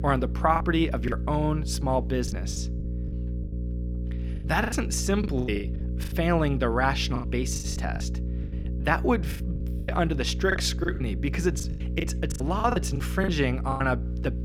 or on the property of your own small business. That isn't simply failing the rational basis test that would f- fit under the strict scrutiny because it's it's it's a law that's infringing on a the